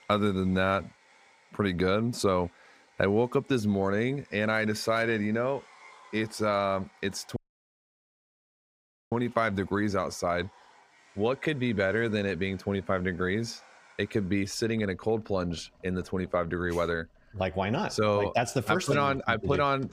other than that pretty good so i woke up this morning and i decided you know it's uh, it's 25 degrees outside what could be better than it being 25 degrees it could be sitting in a cold plunge in the 25 degree weather like why not so like, that's the first I put thing on i put on